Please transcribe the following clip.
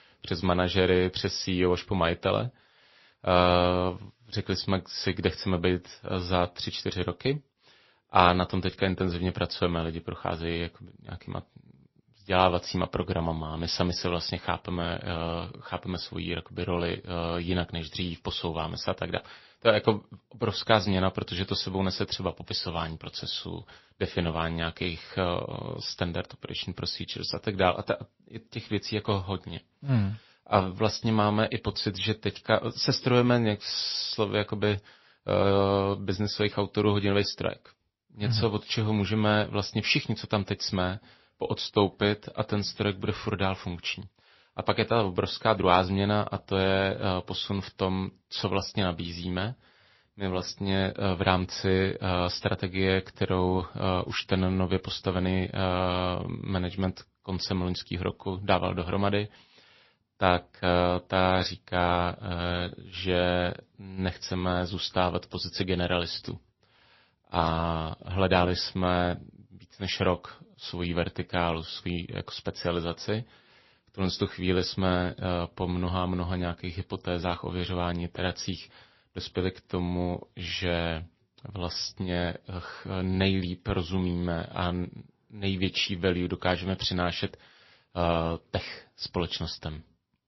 přes manažery, přes CEO až po majitele. Uh, řekli jsme si, kde chceme být za tři, čtyři roky. A na tom teďka intenzivně pracujeme. Lidi procházejí jako nějakýma vzdělávacíma programama. My sami se vlastně chápeme, uh, chápeme svoji jakoby, roli uh, jinak než dřív, posouváme se a tak dále. To je jako obrovská změna, protože to sebou nese třeba popisování procesů, definování nějakých uh, standard operation procedures atd. a tak dále. A těch věcí jako hodně. Mm. A vlastně máme i pocit, že teďka sestrojeme, jak v slově uh, biznesových autorů, hodinový strojek. Něco, mm. od čeho můžeme vlastně všichni, co tam teď jsme, odstoupit a ten strojek bude furt dál funkční. A pak je ta obrovská druhá změna a to je uh, posun v tom, co vlastně nabízíme. My vlastně v rámci strategie, kterou už ten nově postavený management koncem loňských roku dával dohromady, tak ta říká, že nechceme zůstávat v pozici generalistů. A hledali jsme víc než rok svoji vertikálu, svoji jako specializaci. V tomto chvíli jsme po mnoha, mnoha nějakých hypotézách ověřování teracích dospěli k tomu, že vlastně nejlíp rozumíme a největší value dokážeme přinášet tech společnostem.